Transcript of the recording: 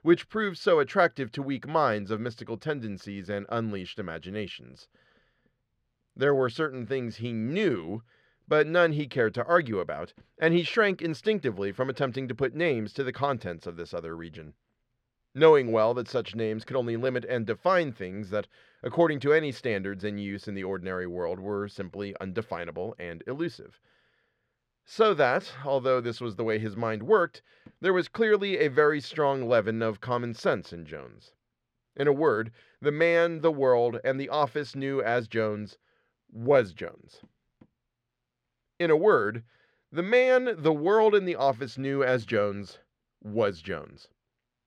which proved so attractive to weak minds of mystical tendencies and unleashed imaginations. There were certain things he knew, but none he cared to argue about, and he shrank instinctively from attempting to put names to the contents of this other region, knowing well that such names could only limit and define things that, according to any standards in use in the ordinary world, were simply undefinable and elusive. So that, although this was the way his mind worked, there was clearly a very strong leaven of common sense in Jones. In a word, the man, the world, and the office knew as Jones. Was Jones. In a word, the man the world in the office knew as Jones was Jones.